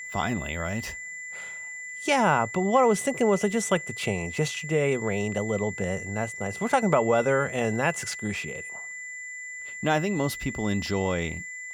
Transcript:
Finally, right? Yeah. But what I was thinking was I just like the change. Yesterday it rained a little bit, and that's nice. We're talking about weather, and that's excruciating. No, I think most people enjoy.